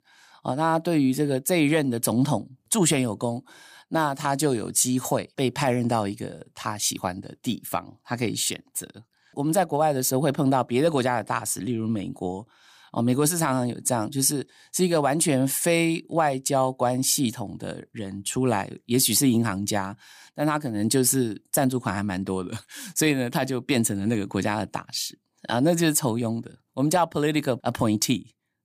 啊、呃。他对于这个这一任的总统助选有功。那他就有机会被派任到一个他喜欢的地方，他可以选择。我们在国外的时候会碰到别的国家的大使，例如美国，哦，美国市场上有这样，就是是一个完全非外交官系统的人出来，也许是银行家，但他可能就是赞助款还蛮多的，所以呢，他就变成了那个国家的大使啊，那就是抽佣的。我们叫 political appointee。